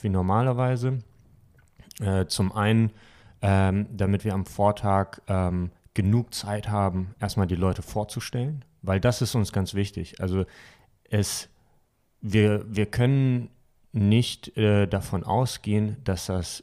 wie normalerweise. Äh, zum einen, äh, damit wir am Vortag äh, genug Zeit haben, erstmal die Leute vorzustellen. Weil das ist uns ganz wichtig. Also es, wir, wir können nicht äh, davon ausgehen, dass das